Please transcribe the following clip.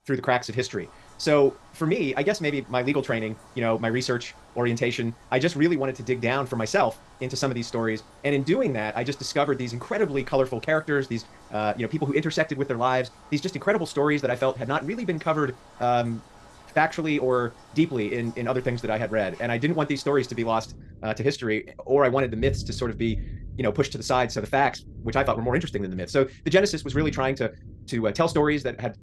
through the cracks of history. So for me, I guess maybe my legal training, you know, my research orientation, I just really wanted to dig down for myself into some of these stories, and in doing that, I just discovered these incredibly colorful characters, these uh, you know people who intersected with their lives, these just incredible stories that I felt had not really been covered um, factually or deeply in, in other things that I had read, and I didn't want these stories to be lost. Uh, to history or i wanted the myths to sort of be you know pushed to the side so the facts which i thought were more interesting than the myths so the genesis was really trying to to uh, tell stories that had